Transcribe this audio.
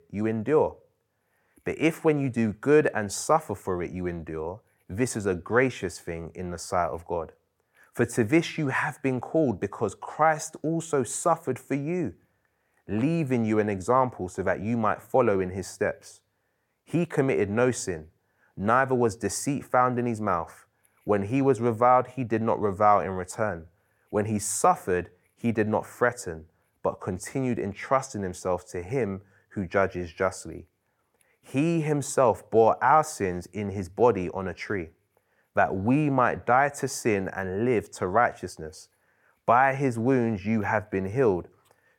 you endure? But if when you do good and suffer for it, you endure, this is a gracious thing in the sight of God. For to this you have been called, because Christ also suffered for you, leaving you an example so that you might follow in his steps. He committed no sin, neither was deceit found in his mouth. When he was reviled, he did not revile in return. When he suffered, he did not threaten, but continued entrusting himself to him who judges justly. He himself bore our sins in his body on a tree. That we might die to sin and live to righteousness. By his wounds you have been healed,